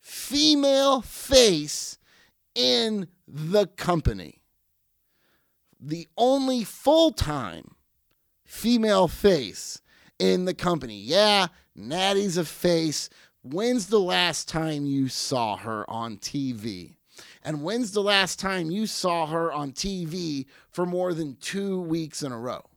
female face in the company. The only full time female face in the company. Yeah, Natty's a face. When's the last time you saw her on TV? And when's the last time you saw her on TV for more than two weeks in a row?